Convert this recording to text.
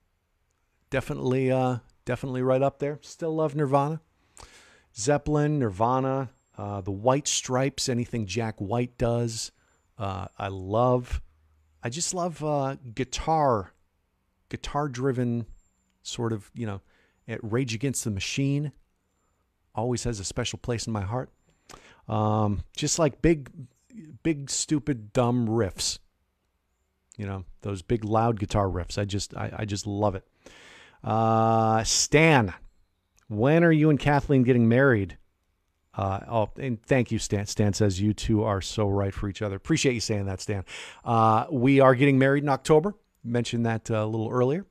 definitely, uh, definitely right up there. Still love Nirvana, Zeppelin, Nirvana, uh, the White Stripes, anything Jack White does, uh, I love. I just love uh, guitar, guitar-driven, sort of, you know. At Rage Against the Machine, always has a special place in my heart. Um, just like big, big stupid dumb riffs. You know those big loud guitar riffs. I just I, I just love it. Uh, Stan, when are you and Kathleen getting married? Uh, oh, and thank you, Stan. Stan says you two are so right for each other. Appreciate you saying that, Stan. Uh, we are getting married in October. Mentioned that uh, a little earlier.